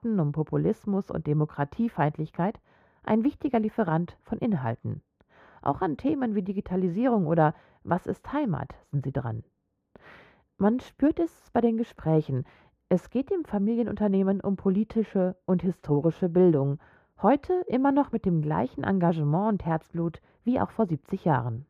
um Populismus und Demokratiefeindlichkeit ein wichtiger Lieferant von Inhalten. Auch an Themen wie Digitalisierung oder was ist Heimat, sind sie dran. Man spürt es bei den Gesprächen, es geht dem Familienunternehmen um politische und historische Bildung. Heute immer noch mit dem gleichen Engagement und Herzblut wie auch vor 70 Jahren.